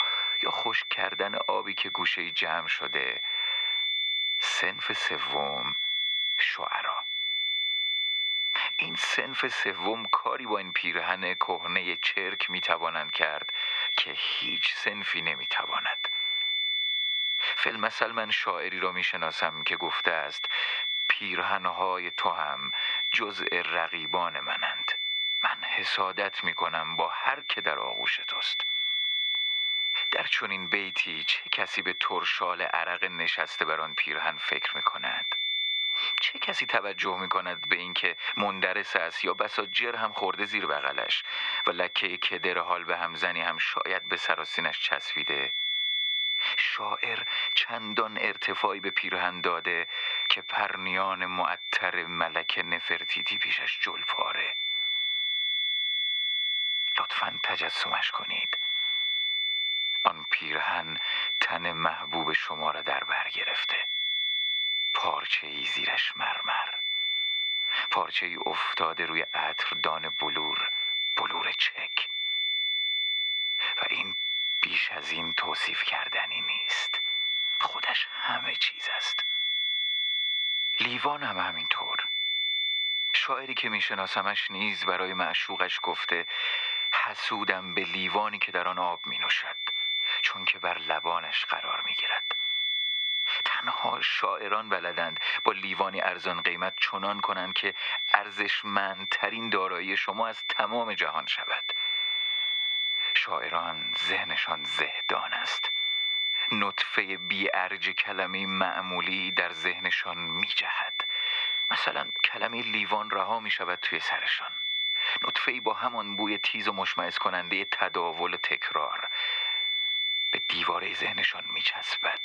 یا خشک کردن آبی که گوشه جمع شده سنف سوم شعرا این سنف سوم کاری با این پیرهن کهنه چرک می توانند کرد که هیچ سنفی نمی تواند من شاعری را می شناسم که گفته است پیرهنهای تو هم جزء رقیبان منند من حسادت می کنم با هر که در آغوش توست در چون این بیتی چه کسی به ترشال عرق نشسته آن پیرهن فکر می کند. چه کسی توجه می کند به اینکه مندرس است یا بسا جر هم خورده زیر بغلش و لکه کدر حال به هم زنی هم شاید به سراسینش چسبیده شاعر چندان ارتفاعی به پیرهن داده که پرنیان معطر ملک نفرتیدی پیشش جل پاره لطفا تجسمش کنید آن پیرهن تن محبوب شما را در بر گرفته پارچه ای زیرش مرمر پارچه ای افتاده روی عطردان بلور بلور چک و این بیش از این توصیف کردنی نیست خودش همه چیز است لیوان هم همینطور شاعری که میشناسمش نیز برای معشوقش گفته حسودم به لیوانی که در آن آب می نوشد چون که بر لبانش قرار می گیرد تنها شاعران بلدند با لیوانی ارزان قیمت چنان کنند که ترین دارایی شما از تمام جهان شود شاعران ذهنشان زهدان است نطفه بی کلمه معمولی در ذهنشان میجهد. مثلا کلمه لیوان رها می شود توی سرشان نطفه با همان بوی تیز و مشمعز کننده تداول و تکرار به دیواره ذهنشان می